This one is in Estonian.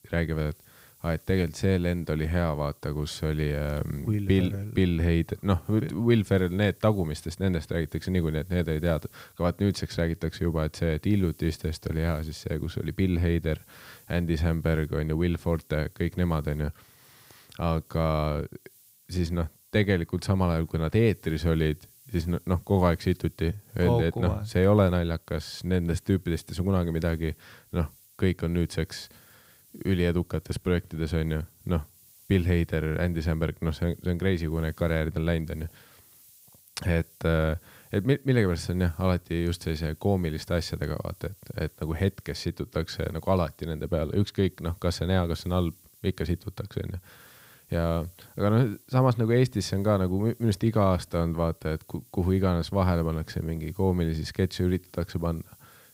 räägivad , et et tegelikult see lend oli hea vaata , kus oli ähm, Bil, Bill no, , Bill , noh , Wilhelm , need tagumistest , nendest räägitakse niikuinii , et need, need ei teadnud , aga vaat nüüdseks räägitakse juba , et see tillutistest oli hea , siis see , kus oli Bill Heider , Andis Hemberg , on ju , Will Forte , kõik nemad , on ju . aga siis noh , tegelikult samal ajal , kui nad eetris olid , siis noh no, , kogu aeg situti öeldi , et noh , see ei ole naljakas , nendest tüüpidest ei saa kunagi midagi , noh , kõik on nüüdseks , üliedukates projektides , on ju , noh , Bill Heider , Andy Samberg , noh , see on , see on crazy , kuhu need karjäärid on läinud , on ju . et , et mi- , millegipärast on jah , alati just selliseid koomiliste asjadega vaata , et , et nagu hetkes situtakse nagu alati nende peale , ükskõik noh , kas see on hea , kas see on halb , ikka situtakse , on ju . ja aga noh , samas nagu Eestis see on ka nagu minu arust iga aasta on vaata , et ku- , kuhu iganes vahele pannakse , mingi koomilisi sketše üritatakse panna